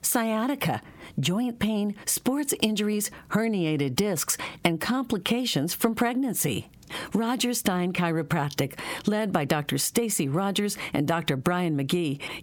sciatica, joint pain, sports injuries, herniated discs, and complications from pregnancy. Roger Stein Chiropractic, led by Dr. Stacy Rogers and Dr. Brian McGee,